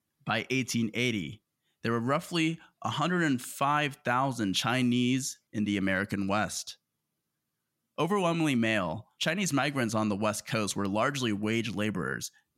By 1880, there were roughly 105,000 Chinese in the American West. Overwhelmingly male, Chinese migrants on the West Coast were largely wage laborers,